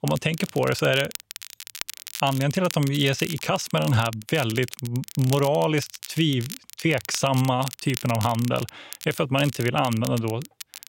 Om man tänker på det så är det anledningen till att de ger sig i kast med den här väldigt moraliskt tveksamma typen av handel är för att man inte vill använda då